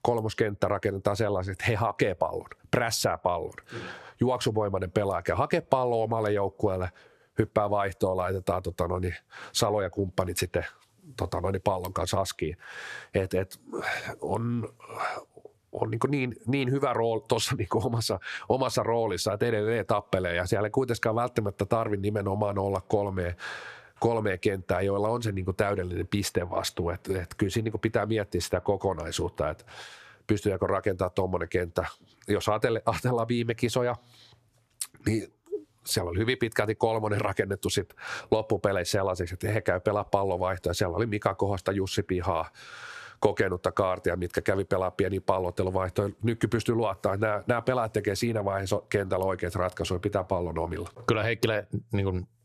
kolmoskenttä rakennetaan sellaiset, että he hakee pallon, prässää pallon. Mm. Juoksuvoimainen pelaaja hakee pallon omalle joukkueelle, hyppää vaihtoa, laitetaan tota noin, salo ja kumppanit sitten tota noin, pallon kanssa askiin. Et, et, on, on niin, niin, hyvä rooli tuossa niin omassa, omassa, roolissa, että edelleen tappelee, ja siellä ei kuitenkaan välttämättä tarvitse nimenomaan olla kolmea, Kolme kenttää, joilla on se niinku täydellinen pistevastuu. Kyllä siinä niinku pitää miettiä sitä kokonaisuutta, että pystytäänkö rakentamaan tuommoinen kenttä. Jos ajatellaan aate, viime kisoja, niin siellä oli hyvin pitkälti kolmonen rakennettu sit loppupeleissä sellaiseksi, että he käy pelaa pallovaihtoja. Siellä oli Mika Kohasta, Jussi Pihaa, kokenutta kaartia, mitkä kävi pelaamaan pieniä palloitteluvaihtoja. Nyky pystyy luottaa, että nämä, nämä pelaajat tekee siinä vaiheessa kentällä oikeat ratkaisuja pitää pallon omilla. Kyllä Heikkiläin niin